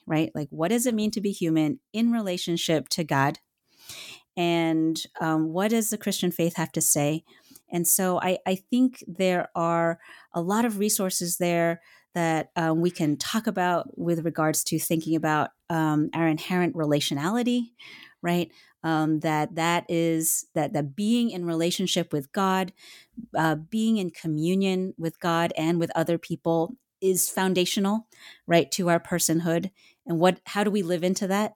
right? Like, what does it mean to be human in relationship to God? And um, what does the Christian faith have to say? And so, I, I think there are a lot of resources there that um, we can talk about with regards to thinking about um, our inherent relationality right um that that is that the being in relationship with god uh, being in communion with god and with other people is foundational right to our personhood and what how do we live into that